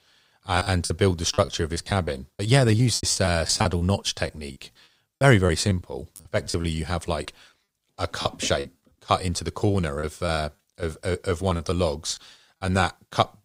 uh, and to build the structure of his cabin but yeah they use this uh, saddle notch technique very very simple. Effectively, you have like a cup shape cut into the corner of, uh, of of one of the logs, and that cup